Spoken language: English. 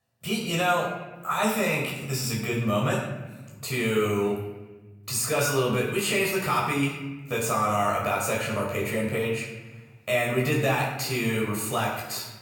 Pete, you know, I think this is a good moment to discuss a little bit. We changed the copy that's on our about section of our Patreon page. And we did that to reflect